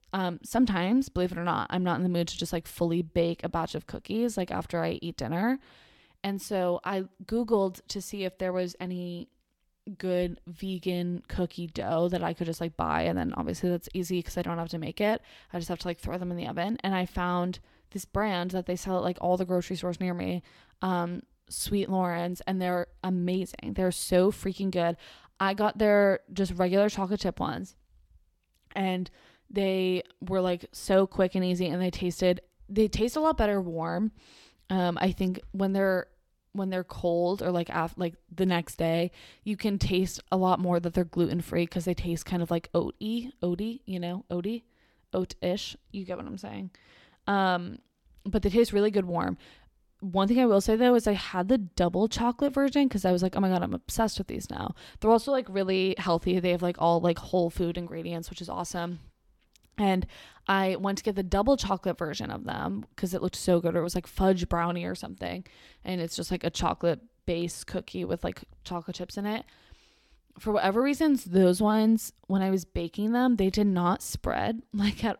um sometimes believe it or not i'm not in the mood to just like fully bake a batch of cookies like after i eat dinner and so i googled to see if there was any good vegan cookie dough that i could just like buy and then obviously that's easy because i don't have to make it i just have to like throw them in the oven and i found this brand that they sell at like all the grocery stores near me um sweet lauren's and they're amazing they're so freaking good i got their just regular chocolate chip ones and they were like so quick and easy and they tasted they taste a lot better warm um i think when they're when they're cold or like after, like the next day, you can taste a lot more that they're gluten free because they taste kind of like oaty, oatie, you know, Oaty, oat ish. You get what I'm saying. Um, but they taste really good warm. One thing I will say though is I had the double chocolate version because I was like, oh my God, I'm obsessed with these now. They're also like really healthy. They have like all like whole food ingredients, which is awesome. And I went to get the double chocolate version of them because it looked so good. Or it was like fudge brownie or something. And it's just like a chocolate base cookie with like chocolate chips in it. For whatever reasons, those ones, when I was baking them, they did not spread like at